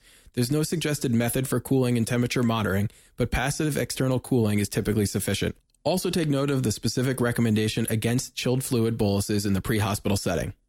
there's no suggested method for cooling and temperature monitoring but passive external cooling is typically sufficient also take note of the specific recommendation against chilled fluid boluses in the pre-hospital setting